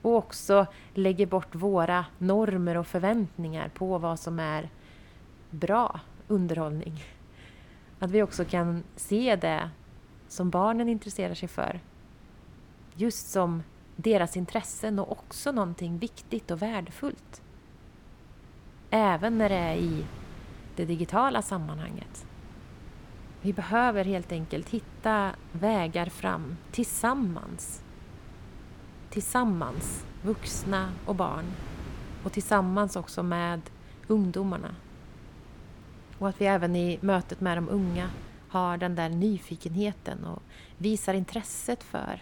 Och också lägger bort våra normer och förväntningar på vad som är bra underhållning. Att vi också kan se det som barnen intresserar sig för just som deras intressen och också någonting viktigt och värdefullt. Även när det är i det digitala sammanhanget. Vi behöver helt enkelt hitta vägar fram tillsammans. Tillsammans, vuxna och barn. Och tillsammans också med ungdomarna. Och att vi även i mötet med de unga har den där nyfikenheten och visar intresset för